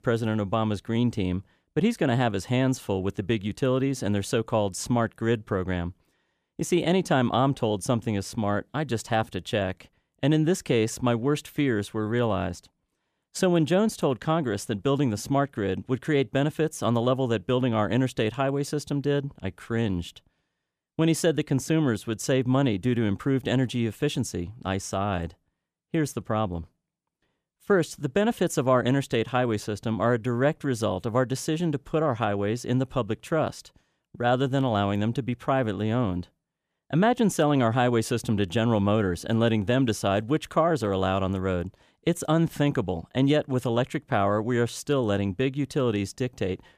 President Obama's green team but he's going to have his hands full with the big utilities and their so-called smart grid program. You see, anytime I'm told something is smart, I just have to check, and in this case, my worst fears were realized. So when Jones told Congress that building the smart grid would create benefits on the level that building our interstate highway system did, I cringed. When he said the consumers would save money due to improved energy efficiency, I sighed. Here's the problem. First, the benefits of our interstate highway system are a direct result of our decision to put our highways in the public trust, rather than allowing them to be privately owned. Imagine selling our highway system to General Motors and letting them decide which cars are allowed on the road. It's unthinkable, and yet with electric power we are still letting big utilities dictate